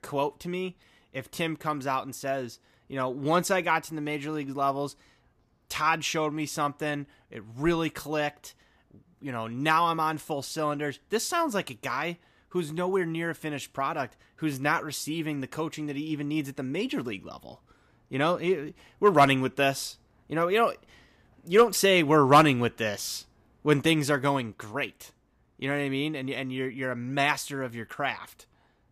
quote to me if Tim comes out and says, you know, once I got to the major league levels, Todd showed me something. It really clicked. You know, now I'm on full cylinders. This sounds like a guy who's nowhere near a finished product, who's not receiving the coaching that he even needs at the major league level. You know, he, we're running with this. You know, you know, you don't say we're running with this when things are going great. You know what I mean. And, and you're you're a master of your craft.